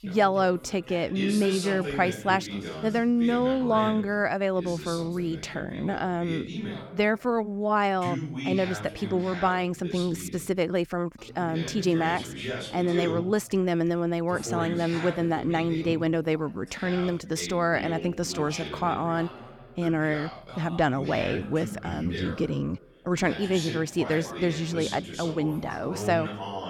yellow ticket major price slash that they're no longer available for return um there for a while i noticed that people were buying something specifically from um, tj maxx and then they were listing them and then when they weren't selling them within that 90 day window they were returning them to the store and i think the stores have caught on and or have done away with um, you getting a return even if you have a receipt there's usually a, a window so